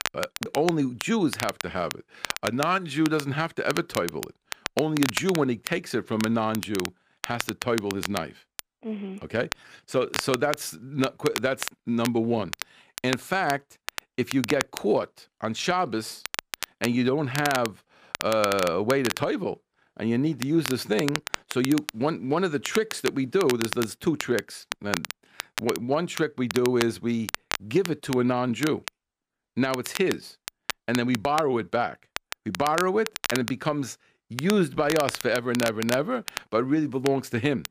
Uh, only Jews have to have it. A non-Jew doesn't have to ever tevel it. Only a Jew, when he takes it from a non-Jew, has to tevel his knife. Mm-hmm. Okay. So, so that's no, that's number one. In fact, if you get caught on Shabbos and you don't have uh, a way to toybo and you need to use this thing so you one one of the tricks that we do there's there's two tricks and w- one trick we do is we give it to a non-jew now it's his and then we borrow it back we borrow it and it becomes used by us forever and ever and ever but it really belongs to him